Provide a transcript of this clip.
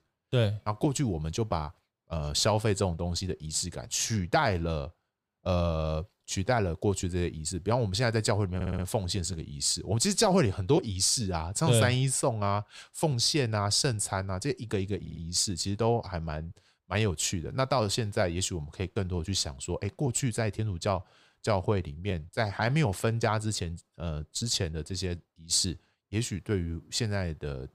，对。然后过去我们就把呃消费这种东西的仪式感取代了，呃。取代了过去这些仪式，比方我们现在在教会里面奉献是个仪式，我们其实教会里很多仪式啊，像三一颂啊、奉献啊、圣餐啊，这些一个一个仪式其实都还蛮蛮有趣的。那到了现在，也许我们可以更多的去想说，哎，过去在天主教教会里面，在还没有分家之前，呃，之前的这些仪式，也许对于现在的